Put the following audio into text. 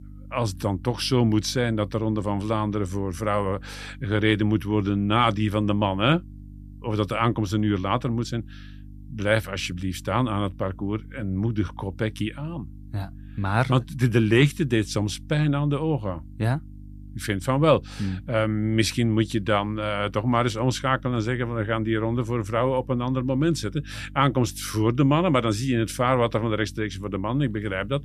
als het dan toch zo moet zijn dat de Ronde van Vlaanderen voor vrouwen gereden moet worden na die van de mannen, of dat de aankomst een uur later moet zijn, blijf alsjeblieft staan aan het parcours en moedig Kopecky aan. Ja, maar... Want de, de leegte deed soms pijn aan de ogen. Ja. Ik vind van wel. Hmm. Uh, misschien moet je dan uh, toch maar eens omschakelen en zeggen: we gaan die ronde voor vrouwen op een ander moment zetten. Aankomst voor de mannen, maar dan zie je in het vaarwater van de rechtstreeks voor de mannen. Ik begrijp dat.